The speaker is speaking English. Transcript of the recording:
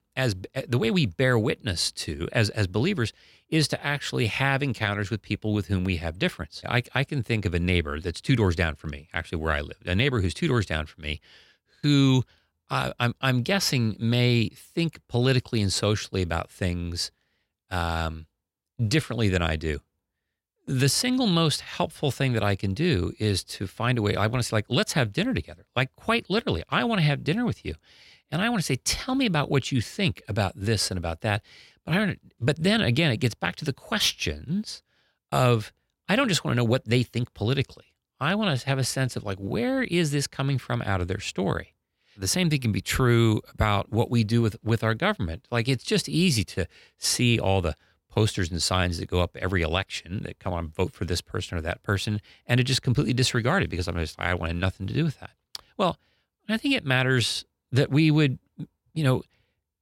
as the way we bear witness to as, as believers is to actually have encounters with people with whom we have difference. I, I can think of a neighbor that's two doors down from me, actually, where I live, a neighbor who's two doors down from me, who I, I'm, I'm guessing may think politically and socially about things um, differently than I do. The single most helpful thing that I can do is to find a way. I want to say, like, let's have dinner together. like quite literally, I want to have dinner with you. And I want to say, tell me about what you think about this and about that. but I don't, but then again, it gets back to the questions of I don't just want to know what they think politically. I want to have a sense of like where is this coming from out of their story? The same thing can be true about what we do with with our government. Like it's just easy to see all the Posters and signs that go up every election that come on vote for this person or that person, and it just completely disregarded because I'm just I wanted nothing to do with that. Well, I think it matters that we would, you know,